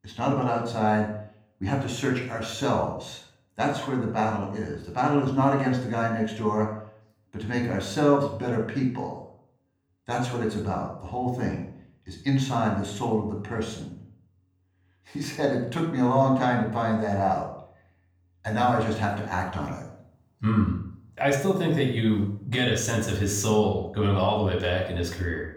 It's not about outside. We have to search ourselves. That's where the battle is. The battle is not against the guy next door, but to make ourselves better people. That's what it's about. The whole thing is inside the soul of the person. He said, it took me a long time to find that out. And now I just have to act on it. Mm. I still think that you get a sense of his soul going all the way back in his career,